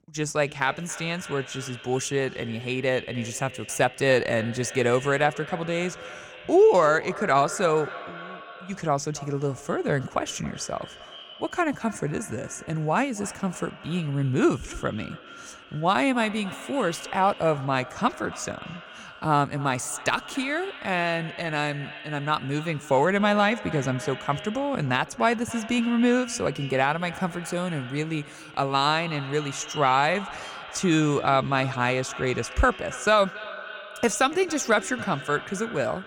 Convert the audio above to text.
just like happenstance where it's just as bullshit and you hate it and you just have to accept it and just get over it after a couple of days. Or it could also you could also take it a little further and question yourself. What kind of comfort is this, and why is this comfort being removed from me? Why am I being forced out of my comfort zone? Um, am I stuck here, and and I'm and I'm not moving forward in my life because I'm so comfortable, and that's why this is being removed so I can get out of my comfort zone and really align and really strive to uh, my highest, greatest purpose. So, if something disrupts your comfort, because it will,